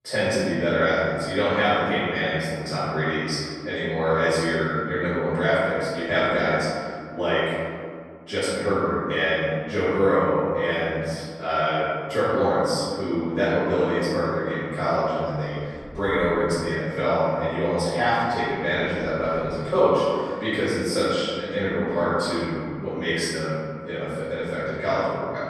tend to be better athletes. You don't have the Peyton Manning's and the Tom Brady's anymore as your, your number one draft picks. You have guys like Justin Herbert and Joe Burrow and uh, Trevor Lawrence, who that mobility is part of their game in college. And then they bring it over into the NFL and, and you almost have to take advantage of that weapon as a coach, because it's such an integral part to what makes them, you know, an effective college quarterback.